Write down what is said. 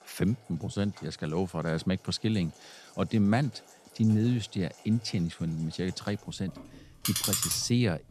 15 procent, jeg skal love for, der er smæk på Og Og Demand, de nedjusterer indtjeningsfundingen med cirka 3 procent. De præciserer